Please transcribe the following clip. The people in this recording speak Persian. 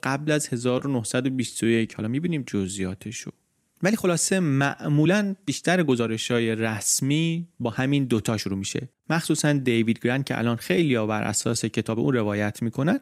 قبل از 1921 حالا میبینیم جزیاتشو. ولی خلاصه معمولا بیشتر گزارش های رسمی با همین دوتا شروع میشه مخصوصا دیوید گرند که الان خیلی بر اساس کتاب اون روایت میکنن